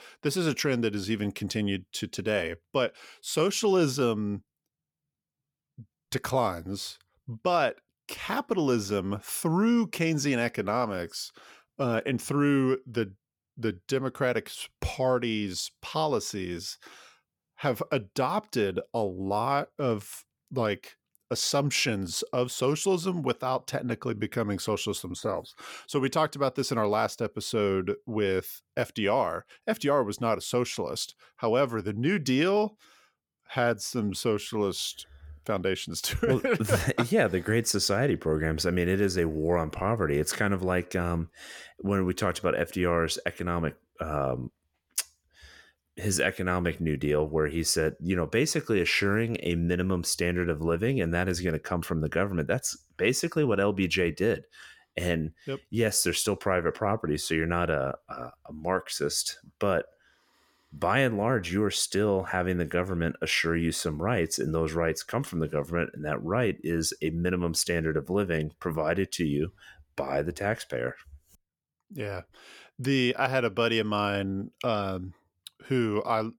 this is a trend that has even continued to today. But socialism declines, but capitalism through keynesian economics uh, and through the the democratic party's policies have adopted a lot of like assumptions of socialism without technically becoming socialists themselves so we talked about this in our last episode with fdr fdr was not a socialist however the new deal had some socialist foundations to well, it the, yeah the great society programs i mean it is a war on poverty it's kind of like um, when we talked about fdr's economic um, his economic new deal where he said you know basically assuring a minimum standard of living and that is going to come from the government that's basically what lbj did and yep. yes there's still private property so you're not a a, a marxist but by and large, you are still having the government assure you some rights, and those rights come from the government. And that right is a minimum standard of living provided to you by the taxpayer. Yeah, the I had a buddy of mine um, who I